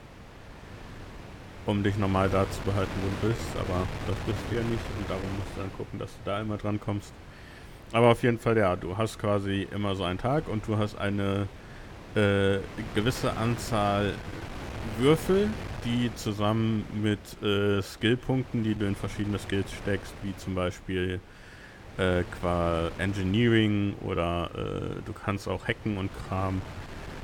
um dich normal da zu behalten wo du bist aber das bist du ja nicht und darum musst du dann gucken dass du da immer dran kommst aber auf jeden Fall ja, du hast quasi immer so einen Tag und du hast eine äh, gewisse Anzahl Würfel, die zusammen mit äh, Skillpunkten, die du in verschiedene Skills steckst, wie zum Beispiel äh, qua Engineering oder äh, du kannst auch hacken und Kram.